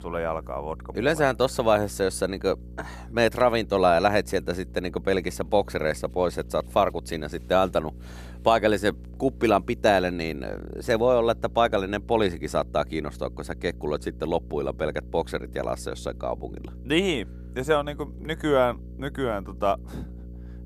sulle jalkaa, vodka. tuossa vaiheessa, jossa niin meet ravintolaan ja lähet sieltä sitten niin pelkissä boksereissa pois, että sä oot farkut siinä sitten antanut paikallisen kuppilan pitäjälle, niin se voi olla, että paikallinen poliisikin saattaa kiinnostaa, kun sä kekkuloit sitten loppuilla pelkät bokserit jalassa jossain kaupungilla. Niin, ja se on niin nykyään, nykyään, tota,